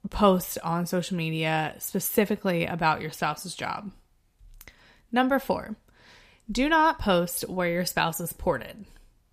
post on social media specifically about your spouse's job. Number four, do not post where your spouse is ported.